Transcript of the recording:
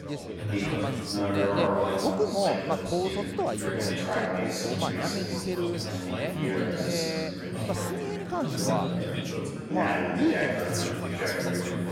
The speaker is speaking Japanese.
してますよね、うんうん、で、うん、僕も、まあ、高卒とはいえど一回高校を、まあ、辞めてるんですね、うんうん、で、まあ、スミヘに関しては、まあ、言うても、まあ